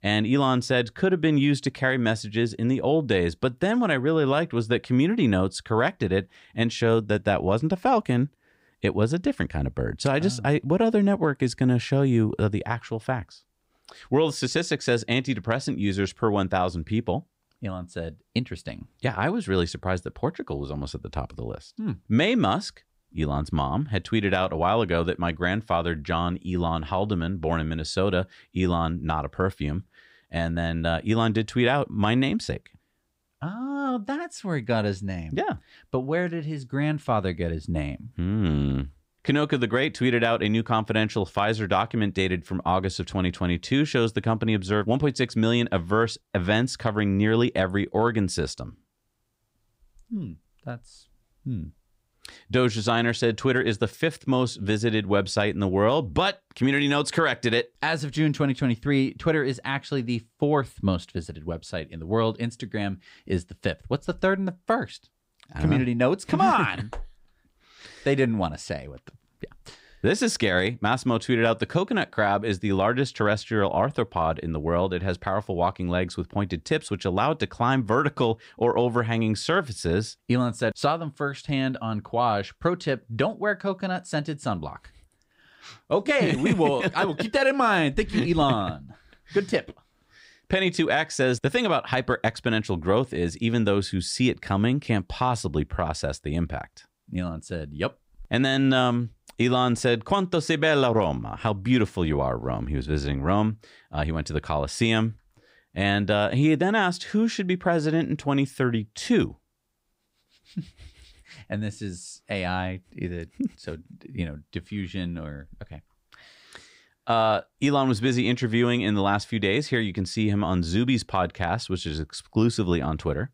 and elon said could have been used to carry messages in the old days but then what i really liked was that community notes corrected it and showed that that wasn't a falcon it was a different kind of bird so i just oh. I, what other network is going to show you uh, the actual facts world statistics says antidepressant users per 1000 people. Elon said interesting. Yeah, I was really surprised that Portugal was almost at the top of the list. Hmm. May Musk, Elon's mom, had tweeted out a while ago that my grandfather John Elon Haldeman, born in Minnesota, Elon not a perfume, and then uh, Elon did tweet out my namesake. Oh, that's where he got his name. Yeah. But where did his grandfather get his name? Hmm kanoka the great tweeted out a new confidential pfizer document dated from august of 2022 shows the company observed 1.6 million adverse events covering nearly every organ system hmm, that's hmm. doge designer said twitter is the fifth most visited website in the world but community notes corrected it as of june 2023 twitter is actually the fourth most visited website in the world instagram is the fifth what's the third and the first uh-huh. community notes come on they didn't want to say what the, yeah this is scary massimo tweeted out the coconut crab is the largest terrestrial arthropod in the world it has powerful walking legs with pointed tips which allow it to climb vertical or overhanging surfaces elon said saw them firsthand on quash pro tip don't wear coconut scented sunblock okay we will i will keep that in mind thank you elon good tip penny2x says the thing about hyper exponential growth is even those who see it coming can't possibly process the impact elon said yep and then um, elon said quanto sei bella roma how beautiful you are rome he was visiting rome uh, he went to the coliseum and uh, he then asked who should be president in 2032 and this is ai either so you know diffusion or okay uh, elon was busy interviewing in the last few days here you can see him on zubi's podcast which is exclusively on twitter